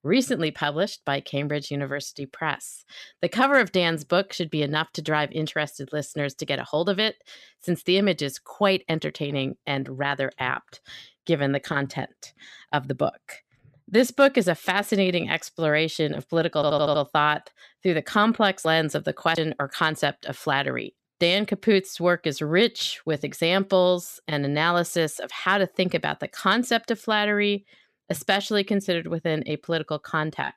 recently published by cambridge university press the cover of dan's book should be enough to drive interested listeners to get a hold of it since the image is quite entertaining and rather apt given the content of the book this book is a fascinating exploration of political thought through the complex lens of the question or concept of flattery. Dan Caput's work is rich with examples and analysis of how to think about the concept of flattery, especially considered within a political